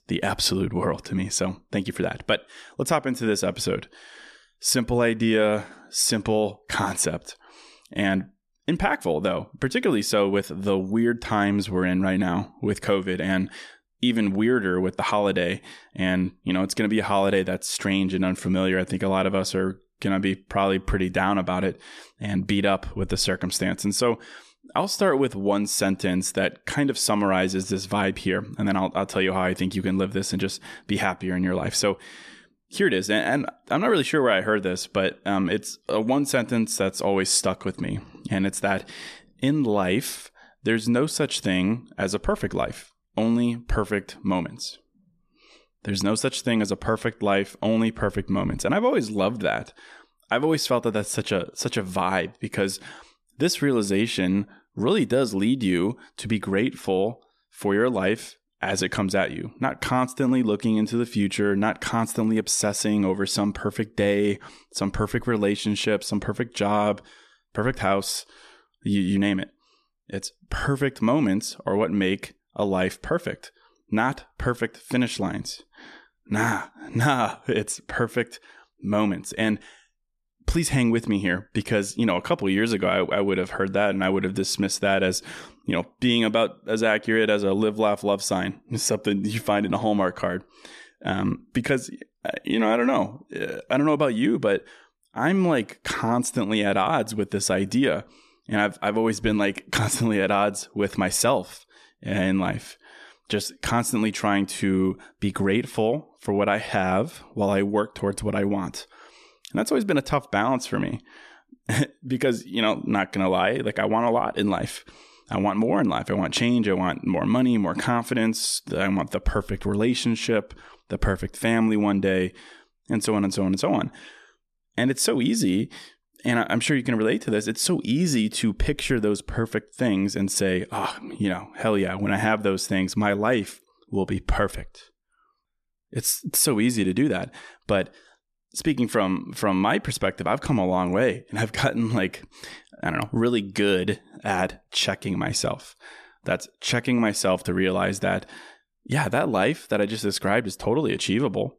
the absolute world to me, so thank you for that. But let's hop into this episode. Simple idea, simple concept. And impactful though, particularly so with the weird times we're in right now with COVID and even weirder with the holiday. And, you know, it's gonna be a holiday that's strange and unfamiliar. I think a lot of us are gonna be probably pretty down about it and beat up with the circumstance. And so I'll start with one sentence that kind of summarizes this vibe here, and then I'll I'll tell you how I think you can live this and just be happier in your life. So here it is, and, and I'm not really sure where I heard this, but um, it's a one sentence that's always stuck with me, and it's that in life, there's no such thing as a perfect life, only perfect moments. There's no such thing as a perfect life, only perfect moments, and I've always loved that. I've always felt that that's such a such a vibe because this realization really does lead you to be grateful for your life as it comes at you not constantly looking into the future not constantly obsessing over some perfect day some perfect relationship some perfect job perfect house you, you name it it's perfect moments are what make a life perfect not perfect finish lines nah nah it's perfect moments and Please hang with me here because, you know, a couple of years ago, I, I would have heard that and I would have dismissed that as, you know, being about as accurate as a live, laugh, love sign is something you find in a Hallmark card. Um, because, you know, I don't know. I don't know about you, but I'm like constantly at odds with this idea. And I've, I've always been like constantly at odds with myself in life, just constantly trying to be grateful for what I have while I work towards what I want. And that's always been a tough balance for me because, you know, not going to lie, like I want a lot in life. I want more in life. I want change. I want more money, more confidence. I want the perfect relationship, the perfect family one day, and so on and so on and so on. And it's so easy. And I'm sure you can relate to this. It's so easy to picture those perfect things and say, oh, you know, hell yeah, when I have those things, my life will be perfect. It's, it's so easy to do that. But speaking from from my perspective i've come a long way and i've gotten like i don't know really good at checking myself that's checking myself to realize that yeah that life that i just described is totally achievable